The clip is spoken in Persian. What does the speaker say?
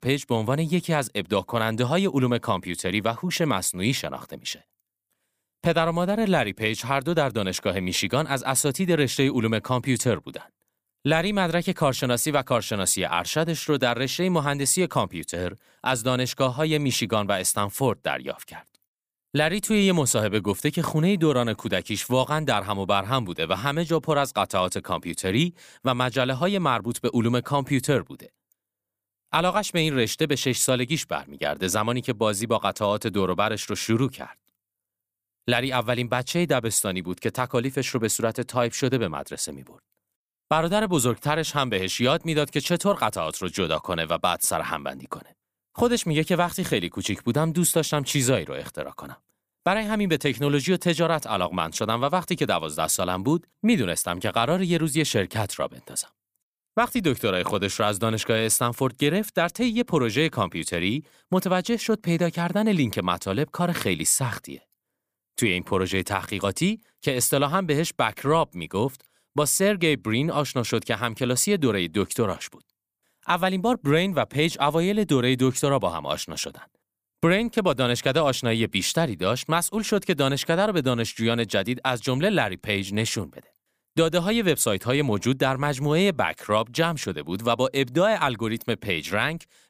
پیج به عنوان یکی از ابداع کننده های علوم کامپیوتری و هوش مصنوعی شناخته میشه. پدر و مادر لری پیج هر دو در دانشگاه میشیگان از اساتید رشته علوم کامپیوتر بودند. لری مدرک کارشناسی و کارشناسی ارشدش رو در رشته مهندسی کامپیوتر از دانشگاه های میشیگان و استنفورد دریافت کرد. لری توی یه مصاحبه گفته که خونه دوران کودکیش واقعا در هم و بر هم بوده و همه جا پر از قطعات کامپیوتری و مجله های مربوط به علوم کامپیوتر بوده. علاقش به این رشته به شش سالگیش برمیگرده زمانی که بازی با قطعات دوروبرش رو شروع کرد. لری اولین بچه دبستانی بود که تکالیفش رو به صورت تایپ شده به مدرسه می برد. برادر بزرگترش هم بهش یاد میداد که چطور قطعات رو جدا کنه و بعد سر همبندی کنه. خودش میگه که وقتی خیلی کوچیک بودم دوست داشتم چیزایی رو اختراع کنم. برای همین به تکنولوژی و تجارت علاقمند شدم و وقتی که دوازده سالم بود میدونستم که قرار یه روز یه شرکت را بندازم. وقتی دکترای خودش را از دانشگاه استنفورد گرفت در طی یه پروژه کامپیوتری متوجه شد پیدا کردن لینک مطالب کار خیلی سختیه. توی این پروژه تحقیقاتی که اصطلاحاً بهش بکراب میگفت با سرگی برین آشنا شد که همکلاسی دوره دکتراش بود. اولین بار برین و پیج اوایل دوره دکترا با هم آشنا شدند. برین که با دانشکده آشنایی بیشتری داشت، مسئول شد که دانشکده را به دانشجویان جدید از جمله لری پیج نشون بده. داده های ویب سایت های موجود در مجموعه بکراب جمع شده بود و با ابداع الگوریتم پیج رنگ